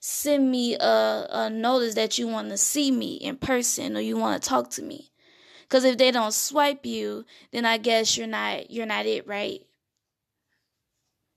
send me a a notice that you wanna see me in person or you wanna talk to me? Cause if they don't swipe you, then I guess you're not you're not it, right?